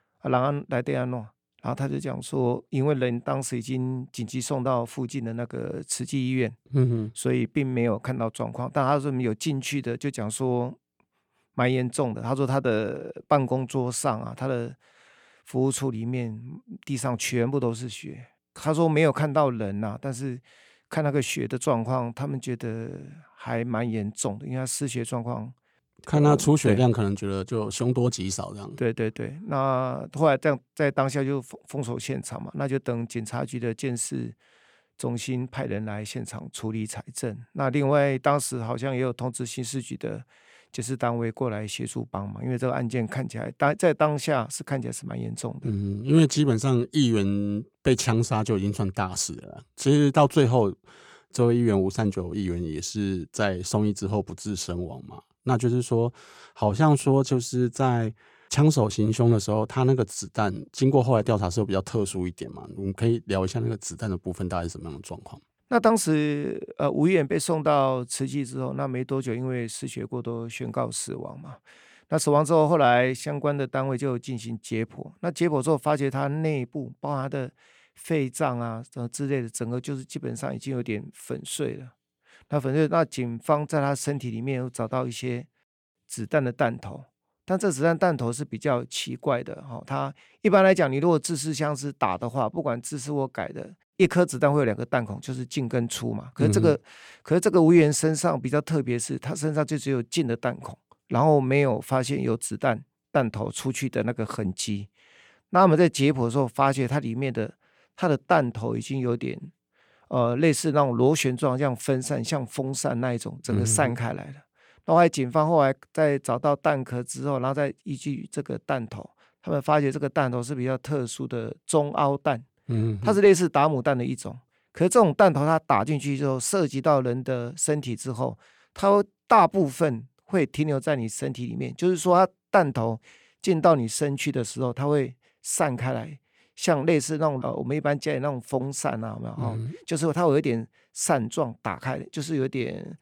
啊，人安来对安诺。然后他就讲说，因为人当时已经紧急送到附近的那个慈济医院，嗯所以并没有看到状况。但他说有进去的，就讲说蛮严重的。他说他的办公桌上啊，他的服务处里面地上全部都是血。他说没有看到人啊，但是看那个血的状况，他们觉得还蛮严重的，因为他失血状况。看他出血量，可能觉得就凶多吉少这样、嗯、对对对，那后来在在当下就封封锁现场嘛，那就等警察局的建设中心派人来现场处理财政。那另外当时好像也有通知新市局的检事单位过来协助帮忙，因为这个案件看起来当在当下是看起来是蛮严重的。嗯，因为基本上议员被枪杀就已经算大事了。其实到最后，这位议员吴善久议员也是在送医之后不治身亡嘛。那就是说，好像说就是在枪手行凶的时候，他那个子弹经过后来调查是候比较特殊一点嘛？我们可以聊一下那个子弹的部分，大概是什么样的状况？那当时呃，吴远被送到慈济之后，那没多久因为失血过多宣告死亡嘛。那死亡之后，后来相关的单位就进行解剖。那解剖之后，发觉他内部，包括他的肺脏啊什麼之类的，整个就是基本上已经有点粉碎了。那粉碎，那警方在他身体里面有找到一些子弹的弹头，但这子弹弹头是比较奇怪的哈、哦。他一般来讲，你如果自持箱是打的话，不管自持我改的，一颗子弹会有两个弹孔，就是进跟出嘛。可是这个，可是这个吴源身上比较特别是，他身上就只有进的弹孔，然后没有发现有子弹弹头出去的那个痕迹。那我们在解剖的时候发现，他里面的他的弹头已经有点。呃，类似那种螺旋状，像分散、像风扇那一种，整个散开来的、嗯。然后来警方后来在找到弹壳之后，然后再依据这个弹头，他们发觉这个弹头是比较特殊的中凹弹，嗯，它是类似达姆弹的一种。可是这种弹头它打进去之后，涉及到人的身体之后，它大部分会停留在你身体里面。就是说，它弹头进到你身躯的时候，它会散开来。像类似那种我们一般见那种风扇啊，嗯、就是它会有点扇状打开，就是有点